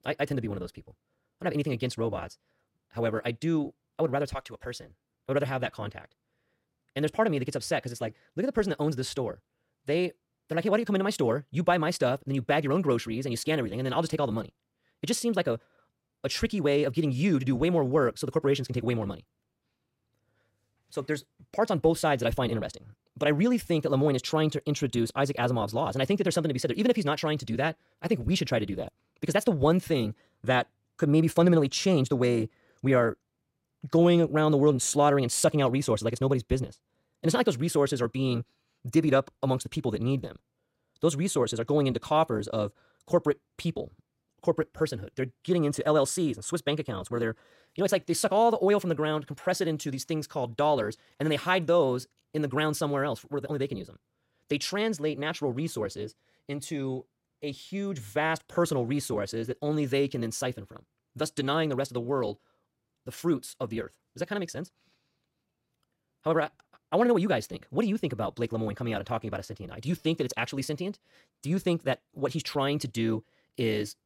I, I tend to be one of those people. I don't have anything against robots. However, I do I would rather talk to a person. I would rather have that contact. And there's part of me that gets upset because it's like, look at the person that owns this store. They they're like, hey, why don't you come into my store, you buy my stuff, and then you bag your own groceries and you scan everything, and then I'll just take all the money. It just seems like a a tricky way of getting you to do way more work so the corporations can take way more money. So there's parts on both sides that I find interesting. But I really think that Lemoyne is trying to introduce Isaac Asimov's laws, and I think that there's something to be said there. Even if he's not trying to do that, I think we should try to do that. Because that's the one thing that could maybe fundamentally change the way we are going around the world and slaughtering and sucking out resources like it's nobody's business. And it's not like those resources are being divvied up Amongst the people that need them. Those resources are going into coffers of corporate people, corporate personhood. They're getting into LLCs and Swiss bank accounts where they're, you know, it's like they suck all the oil from the ground, compress it into these things called dollars, and then they hide those in the ground somewhere else where only they can use them. They translate natural resources into. A huge, vast personal resources that only they can then siphon from, thus denying the rest of the world the fruits of the earth. Does that kind of make sense? However, I, I want to know what you guys think. What do you think about Blake Lemoyne coming out and talking about a sentient eye? Do you think that it's actually sentient? Do you think that what he's trying to do is